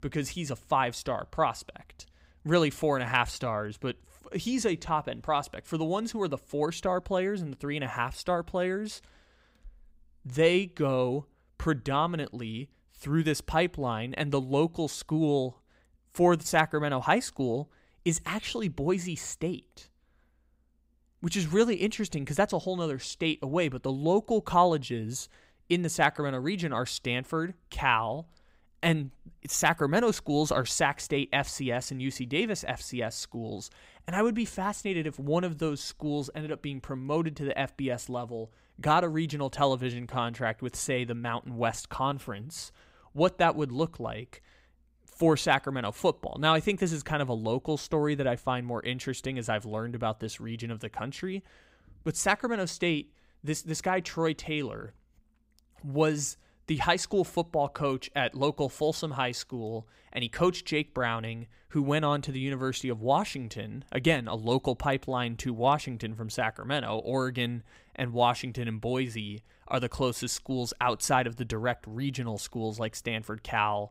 because he's a five star prospect. Really, four and a half stars, but he's a top end prospect. For the ones who are the four star players and the three and a half star players, they go predominantly through this pipeline. And the local school for the Sacramento High School is actually Boise State, which is really interesting because that's a whole other state away. But the local colleges in the Sacramento region are Stanford, Cal. And Sacramento schools are Sac State FCS and UC Davis FCS schools. And I would be fascinated if one of those schools ended up being promoted to the FBS level, got a regional television contract with, say, the Mountain West Conference, what that would look like for Sacramento football. Now, I think this is kind of a local story that I find more interesting as I've learned about this region of the country. But Sacramento State, this, this guy, Troy Taylor, was. The high school football coach at local Folsom High School, and he coached Jake Browning, who went on to the University of Washington. Again, a local pipeline to Washington from Sacramento. Oregon and Washington and Boise are the closest schools outside of the direct regional schools like Stanford, Cal,